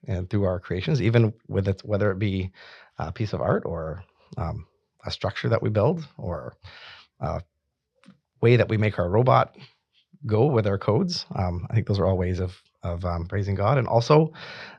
and through our creations, even with its, whether it be a piece of art or um, a structure that we build or a way that we make our robot go with our codes. Um, I think those are all ways of of um, praising God. And also,